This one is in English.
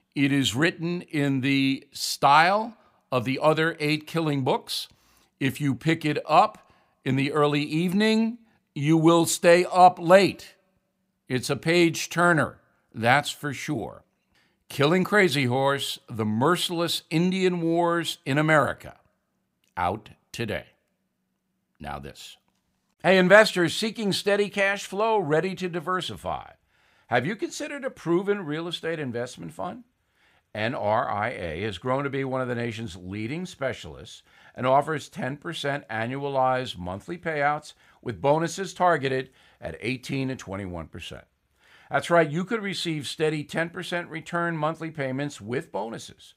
It is written in the style of the other eight killing books. If you pick it up in the early evening, you will stay up late. It's a page turner, that's for sure. Killing Crazy Horse The Merciless Indian Wars in America, out today. Now, this. Hey, investors seeking steady cash flow, ready to diversify. Have you considered a proven real estate investment fund? NRIA has grown to be one of the nation's leading specialists and offers 10% annualized monthly payouts with bonuses targeted at 18 to 21%. That's right, you could receive steady 10% return monthly payments with bonuses.